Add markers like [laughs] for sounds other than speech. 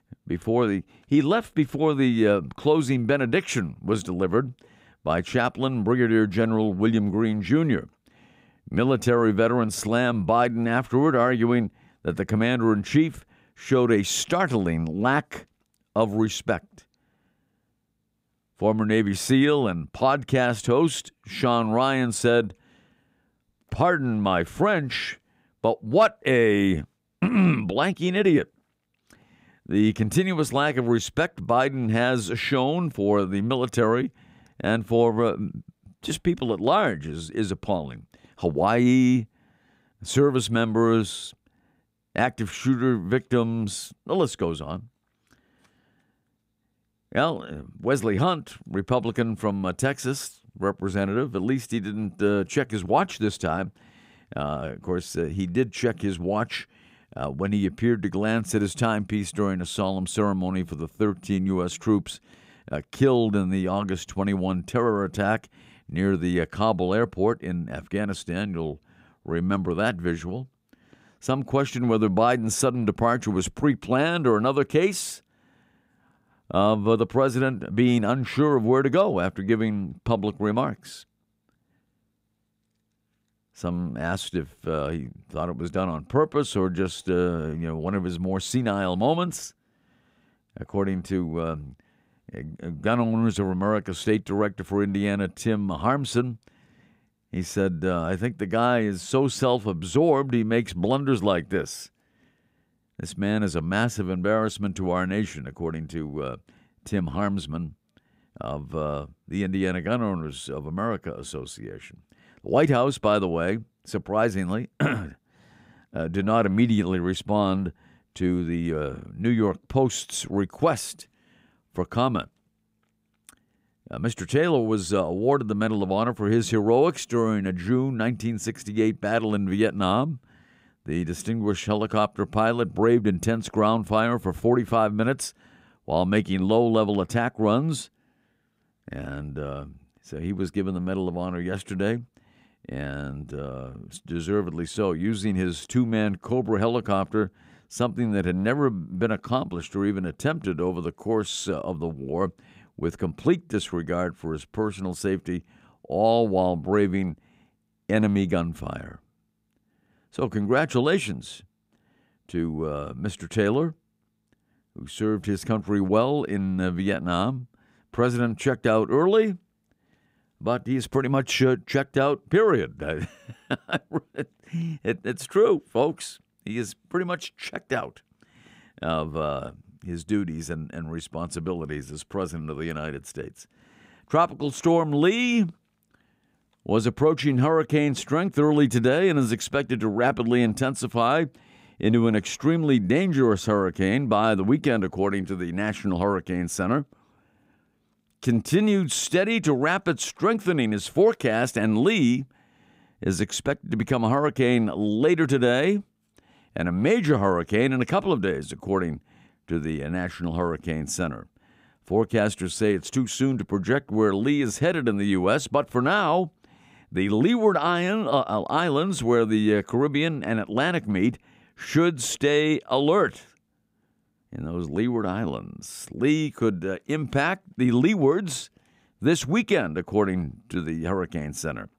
before the, he left before the uh, closing benediction was delivered. By Chaplain Brigadier General William Green, Jr. Military veterans slammed Biden afterward, arguing that the Commander in Chief showed a startling lack of respect. Former Navy SEAL and podcast host Sean Ryan said, Pardon my French, but what a [clears throat] blanking idiot. The continuous lack of respect Biden has shown for the military and for uh, just people at large is, is appalling. hawaii, service members, active shooter victims, the list goes on. well, wesley hunt, republican from uh, texas, representative, at least he didn't uh, check his watch this time. Uh, of course, uh, he did check his watch uh, when he appeared to glance at his timepiece during a solemn ceremony for the 13 u.s. troops. Uh, killed in the august twenty one terror attack near the uh, Kabul airport in Afghanistan. you'll remember that visual. Some question whether Biden's sudden departure was pre-planned or another case of uh, the president being unsure of where to go after giving public remarks. Some asked if uh, he thought it was done on purpose or just uh, you know one of his more senile moments, according to uh, Gun Owners of America State Director for Indiana, Tim Harmson. He said, uh, I think the guy is so self absorbed he makes blunders like this. This man is a massive embarrassment to our nation, according to uh, Tim Harmsman of uh, the Indiana Gun Owners of America Association. The White House, by the way, surprisingly, [clears throat] uh, did not immediately respond to the uh, New York Post's request. For comment. Uh, Mr. Taylor was uh, awarded the Medal of Honor for his heroics during a June 1968 battle in Vietnam. The distinguished helicopter pilot braved intense ground fire for 45 minutes while making low level attack runs. And uh, so he was given the Medal of Honor yesterday, and uh, deservedly so, using his two man Cobra helicopter. Something that had never been accomplished or even attempted over the course of the war, with complete disregard for his personal safety, all while braving enemy gunfire. So, congratulations to uh, Mr. Taylor, who served his country well in uh, Vietnam. President checked out early, but he's pretty much uh, checked out, period. [laughs] it's true, folks. He is pretty much checked out of uh, his duties and, and responsibilities as President of the United States. Tropical Storm Lee was approaching hurricane strength early today and is expected to rapidly intensify into an extremely dangerous hurricane by the weekend, according to the National Hurricane Center. Continued steady to rapid strengthening is forecast, and Lee is expected to become a hurricane later today. And a major hurricane in a couple of days, according to the National Hurricane Center. Forecasters say it's too soon to project where Lee is headed in the U.S., but for now, the Leeward island, uh, Islands, where the Caribbean and Atlantic meet, should stay alert in those Leeward Islands. Lee could uh, impact the Leewards this weekend, according to the Hurricane Center.